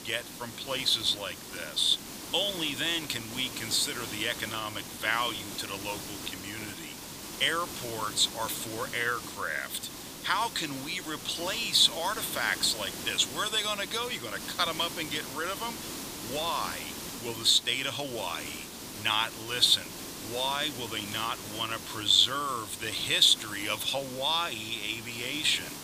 get from places like this only then can we consider the economic value to the local community airports are for aircraft how can we replace artifacts like this where are they going to go you're going to cut them up and get rid of them why will the state of hawaii not listen why will they not want to preserve the history of Hawaii aviation?